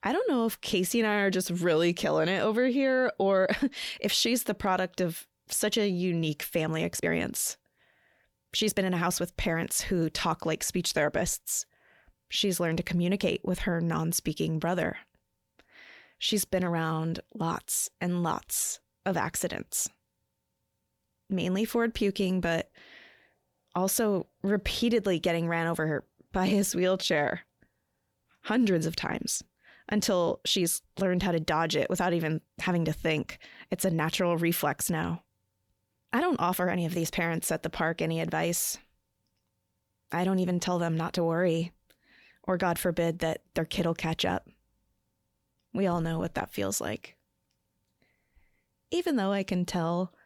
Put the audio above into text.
i don't know if casey and i are just really killing it over here or if she's the product of such a unique family experience she's been in a house with parents who talk like speech therapists She's learned to communicate with her non speaking brother. She's been around lots and lots of accidents, mainly Ford puking, but also repeatedly getting ran over by his wheelchair hundreds of times until she's learned how to dodge it without even having to think. It's a natural reflex now. I don't offer any of these parents at the park any advice, I don't even tell them not to worry. Or God forbid that their kid will catch up. We all know what that feels like. Even though I can tell